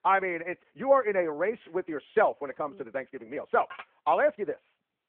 I mean, it's you are in a race with yourself when it comes to the Thanksgiving meal. So, I'll ask you this,